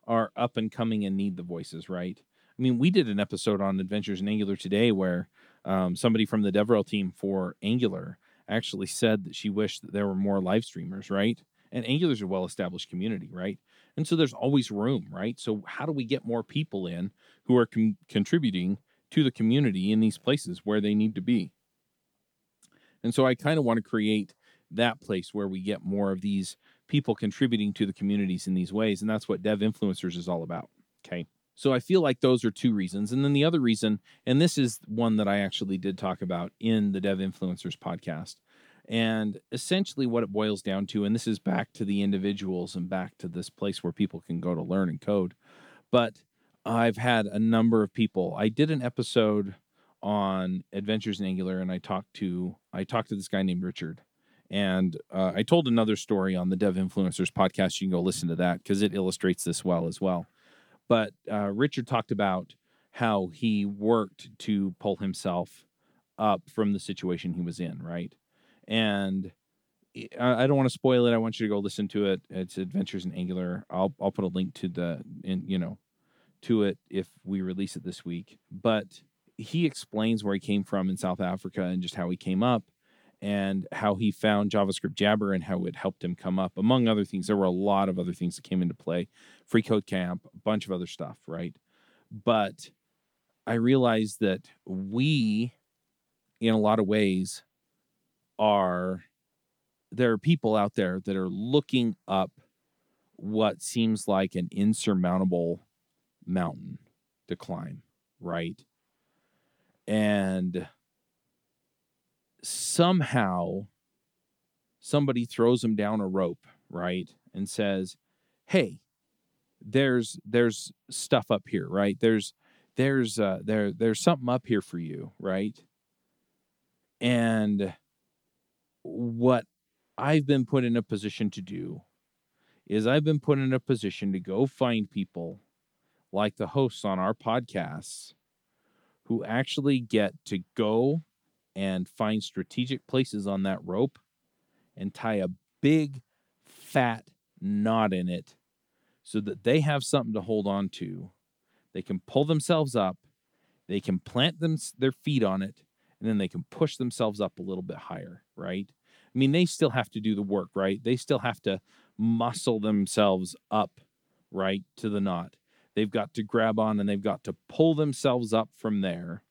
Are up and coming and need the voices, right? I mean, we did an episode on Adventures in Angular today where um, somebody from the DevRel team for Angular actually said that she wished that there were more live streamers, right? And Angular's is a well established community, right? And so there's always room, right? So, how do we get more people in who are con- contributing to the community in these places where they need to be? And so, I kind of want to create that place where we get more of these people contributing to the communities in these ways and that's what dev influencers is all about okay so i feel like those are two reasons and then the other reason and this is one that i actually did talk about in the dev influencers podcast and essentially what it boils down to and this is back to the individuals and back to this place where people can go to learn and code but i've had a number of people i did an episode on adventures in angular and i talked to i talked to this guy named richard and uh, i told another story on the dev influencers podcast you can go listen to that because it illustrates this well as well but uh, richard talked about how he worked to pull himself up from the situation he was in right and i don't want to spoil it i want you to go listen to it it's adventures in angular i'll, I'll put a link to the in you know to it if we release it this week but he explains where he came from in south africa and just how he came up and how he found JavaScript Jabber and how it helped him come up, among other things. There were a lot of other things that came into play free code camp, a bunch of other stuff, right? But I realized that we, in a lot of ways, are there are people out there that are looking up what seems like an insurmountable mountain to climb, right? And Somehow somebody throws them down a rope, right and says, "Hey, there's there's stuff up here, right there's there's uh, there there's something up here for you, right? And what I've been put in a position to do is I've been put in a position to go find people like the hosts on our podcasts who actually get to go. And find strategic places on that rope and tie a big fat knot in it so that they have something to hold on to. They can pull themselves up, they can plant them, their feet on it, and then they can push themselves up a little bit higher, right? I mean, they still have to do the work, right? They still have to muscle themselves up, right, to the knot. They've got to grab on and they've got to pull themselves up from there